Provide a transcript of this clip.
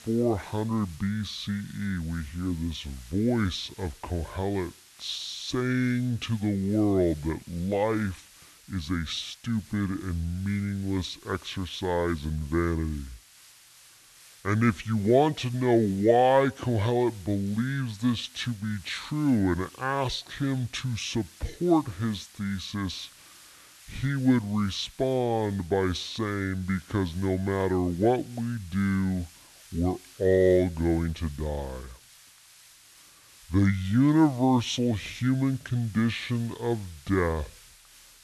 400 BCE, we hear this voice of Kohelet saying to the world that life is a stupid and meaningless exercise in vanity. And if you want to know why Kohelet believes this to be true and ask him to support his thesis, he would respond by saying, Because no matter what we do, we're all going to die. The universal human condition of death